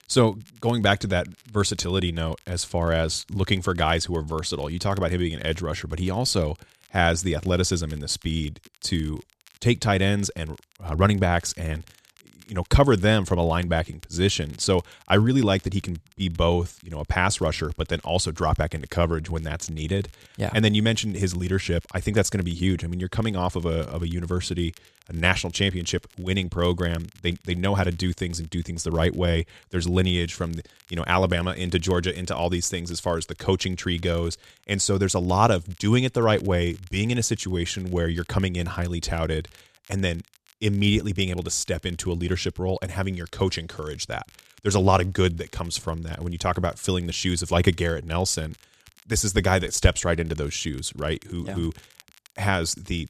So going back to that versatility note, as far as looking for guys who are versatile, you talk about him being an edge rusher, but he also has the athleticism and the speed to. Take tight ends and uh, running backs and. You know, cover them from a linebacking position. So I really like that he can be both, you know, a pass rusher, but then also drop back into coverage when that's needed. Yeah. And then you mentioned his leadership. I think that's going to be huge. I mean, you're coming off of a of a university, a national championship winning program. They they know how to do things and do things the right way. There's lineage from you know Alabama into Georgia into all these things as far as the coaching tree goes. And so there's a lot of doing it the right way. Being in a situation where you're coming in highly touted, and then immediately being able to step into a leadership role and having your coach encourage that. There's a lot of good that comes from that. When you talk about filling the shoes of like a Garrett Nelson, this is the guy that steps right into those shoes, right? Who, yeah. who has the